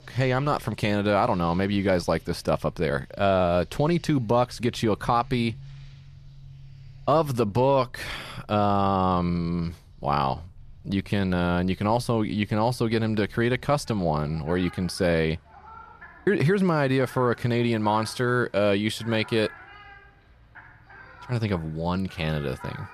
hey i'm not from canada i don't know maybe you guys like this stuff up there uh 22 bucks gets you a copy of the book um wow you can uh and you can also you can also get him to create a custom one where you can say Here, here's my idea for a canadian monster uh you should make it I'm trying to think of one canada thing